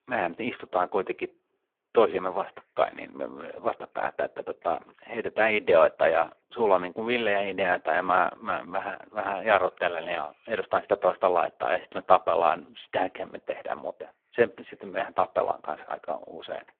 mehän istutaan kuitenkin toisiamme vastakkain, niin me että, että, että, että heitetään ideoita ja sulla on niin kuin villejä ideoita ja mä, mä vähän, vähän jarruttelen ja edustan sitä toista laittaa ja sitten me tapellaan, sitäkin me tehdään muuten. Sitten mehän tapellaan kanssa aika usein